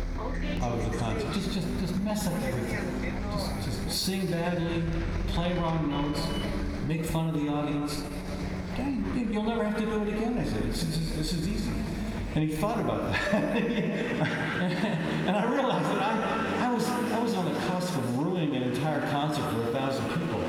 of the concert just just, just mess up everything just, just sing badly play wrong notes make fun of the audience dang, dang, you'll never have to do it again i said this is, this is easy and he thought about that and i realized that i I was, I was on the cusp of ruining an entire concert for a thousand people.